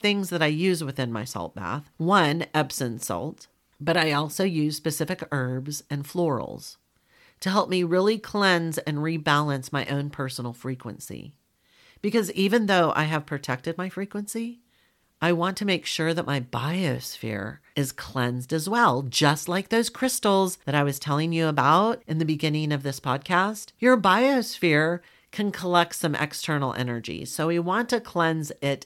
things that I use within my salt bath one, Epsom salt. But I also use specific herbs and florals to help me really cleanse and rebalance my own personal frequency. Because even though I have protected my frequency, I want to make sure that my biosphere is cleansed as well. Just like those crystals that I was telling you about in the beginning of this podcast, your biosphere can collect some external energy. So we want to cleanse it